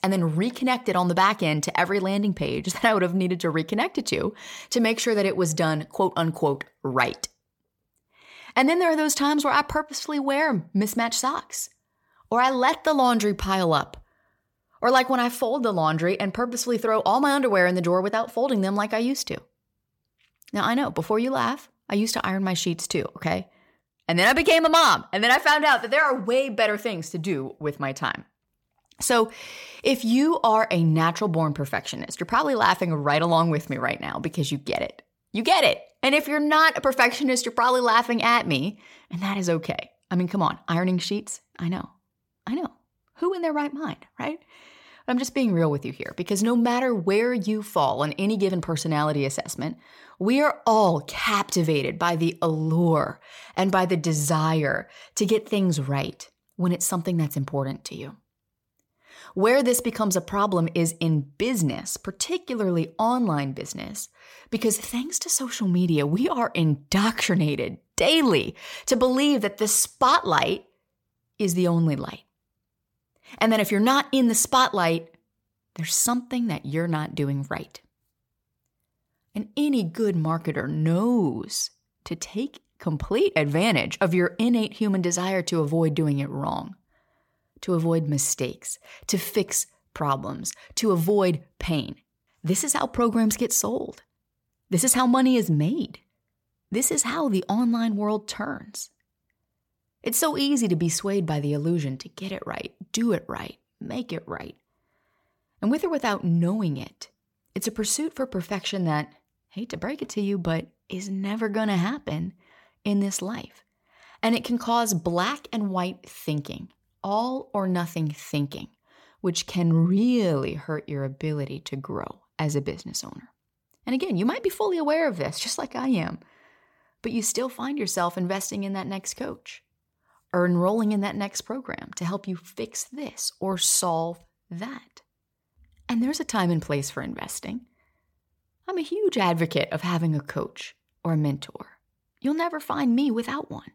and then reconnect it on the back end to every landing page that I would have needed to reconnect it to to make sure that it was done quote unquote right. And then there are those times where I purposefully wear mismatched socks or I let the laundry pile up. Or, like when I fold the laundry and purposefully throw all my underwear in the drawer without folding them like I used to. Now, I know, before you laugh, I used to iron my sheets too, okay? And then I became a mom, and then I found out that there are way better things to do with my time. So, if you are a natural born perfectionist, you're probably laughing right along with me right now because you get it. You get it. And if you're not a perfectionist, you're probably laughing at me, and that is okay. I mean, come on, ironing sheets, I know. I know. Who in their right mind, right? I'm just being real with you here because no matter where you fall on any given personality assessment, we are all captivated by the allure and by the desire to get things right when it's something that's important to you. Where this becomes a problem is in business, particularly online business, because thanks to social media, we are indoctrinated daily to believe that the spotlight is the only light. And then, if you're not in the spotlight, there's something that you're not doing right. And any good marketer knows to take complete advantage of your innate human desire to avoid doing it wrong, to avoid mistakes, to fix problems, to avoid pain. This is how programs get sold, this is how money is made, this is how the online world turns. It's so easy to be swayed by the illusion to get it right, do it right, make it right. And with or without knowing it, it's a pursuit for perfection that, hate to break it to you, but is never gonna happen in this life. And it can cause black and white thinking, all or nothing thinking, which can really hurt your ability to grow as a business owner. And again, you might be fully aware of this, just like I am, but you still find yourself investing in that next coach. Or enrolling in that next program to help you fix this or solve that. And there's a time and place for investing. I'm a huge advocate of having a coach or a mentor. You'll never find me without one.